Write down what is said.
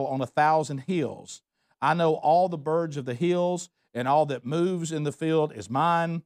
on a thousand hills. I know all the birds of the hills, and all that moves in the field is mine.